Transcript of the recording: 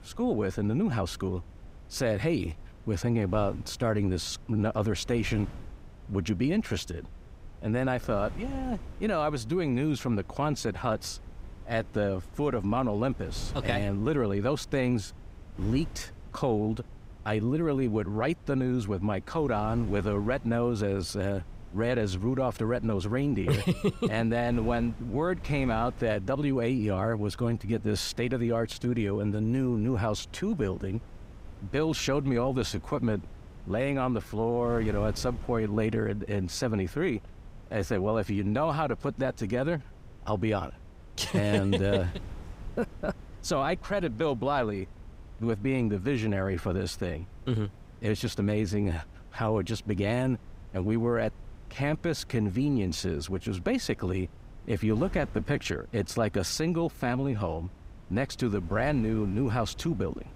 school with in the Newhouse School, said, "Hey, we're thinking about starting this other station. Would you be interested?" And then I thought, yeah, you know, I was doing news from the Quonset huts at the foot of Mount Olympus, okay. and literally those things leaked cold. I literally would write the news with my coat on, with a red nose as uh, red as Rudolph the Red-Nosed reindeer. and then when word came out that W A E R was going to get this state of the art studio in the new Newhouse Two building, Bill showed me all this equipment laying on the floor. You know, at some point later in '73. I said, well, if you know how to put that together, I'll be on it. And uh, so I credit Bill Bliley with being the visionary for this thing. Mm-hmm. It was just amazing how it just began. And we were at Campus Conveniences, which was basically if you look at the picture, it's like a single family home next to the brand new New House Two building.